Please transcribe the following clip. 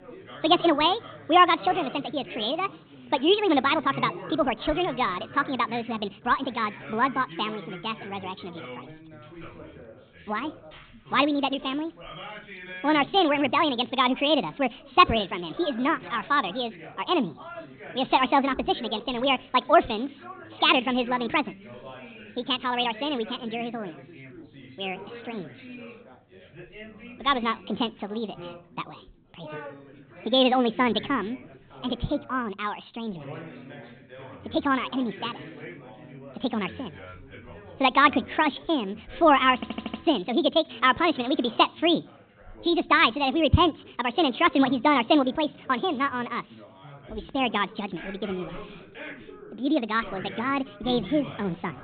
So, yes, in a way, we are all God's children in the sense that He has created us. But usually, when the Bible talks about people who are children of God, it's talking about those who have been brought into God's blood bought family through the death and resurrection of Jesus Christ. Why? Why do we need that new family? Well, in our sin, we're in rebellion against the God who created us, we're separated from Him. He is not our Father, He is our enemy. We have set ourselves in opposition against Him, and we are like orphans. Scattered from his loving presence. He can't tolerate our sin and we can't endure his holiness. We're estranged. But God was not content to leave it that way. Praise him. He gave his only son to come and to take on our estrangement, to take on our enemy status, to take on our sin. So that God could crush him for our sin, so he could take our punishment and we could be set free. Jesus died so that if we repent of our sin and trust in what he's done, our sin will be placed on him, not on us. We'll be spared God's judgment, we'll be given new life. The beauty of the gospel is that God gave his own son